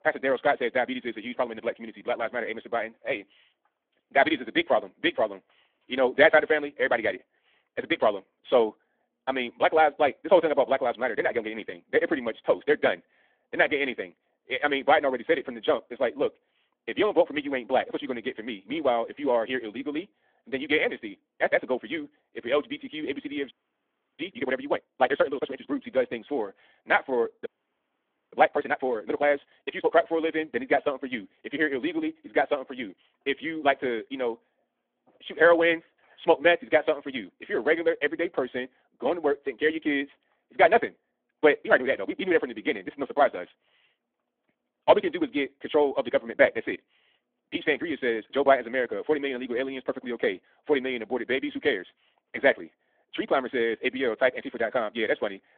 Pastor Daryl Scott says Diabetes is a huge problem In the black community Black Lives Matter Hey Mr. Biden Hey Diabetes is a big problem Big problem You know Dad's side of the family Everybody got it That's a big problem So I mean Black Lives Like This whole thing about Black Lives Matter They're not gonna get anything They're pretty much toast They're done They're not getting anything I mean Biden already said it From the jump It's like Look if you don't vote for me, you ain't black. That's what you're gonna get for me. Meanwhile, if you are here illegally, then you get amnesty. That's that's a goal for you. If you're LGBTQ, ABCDFG, you get whatever you want. Like there's certain little special interest groups he does things for, not for the black person, not for middle class. If you smoke crack for a living, then he's got something for you. If you're here illegally, he's got something for you. If you like to, you know, shoot heroin. Smoke meth, he's got something for you. If you're a regular, everyday person going to work, taking care of your kids, he's got nothing. But we already knew that though. We, we knew that from the beginning. This is no surprise to us. All we can do is get control of the government back. That's it. Pete Sangria says Joe Biden's America, 40 million illegal aliens, perfectly okay. 40 million aborted babies, who cares? Exactly. Tree Climber says, ABL, type antifa.com. Yeah, that's funny.